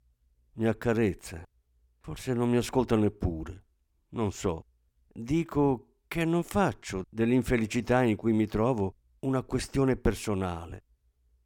mi accarezza, forse non mi ascolta neppure, non so. Dico che non faccio dell'infelicità in cui mi trovo. Una questione personale.